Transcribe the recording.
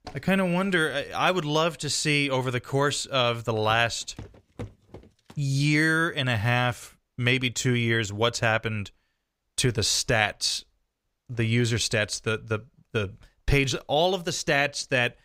i kind of wonder i would love to see over the course of the last year and a half maybe two years what's happened to the stats the user stats the the, the page all of the stats that